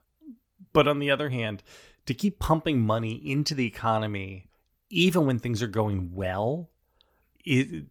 But on the other hand, to keep pumping money into the economy, even when things are going well. It